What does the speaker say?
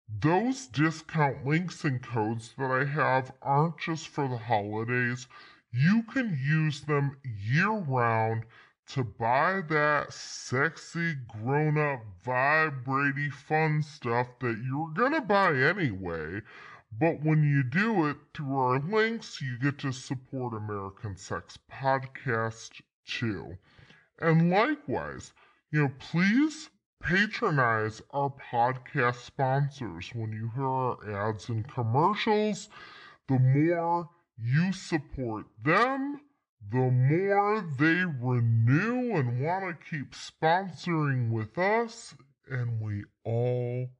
those discount links and codes that I have aren't just for the holidays. You can use them year round to buy that sexy, grown up, vibrating, fun stuff that you're going to buy anyway. But when you do it through our links, you get to support American Sex podcast too. And likewise, you know, please patronize our podcast sponsors. When you hear our ads and commercials, the more you support them, the more they renew and want to keep sponsoring with us. And we all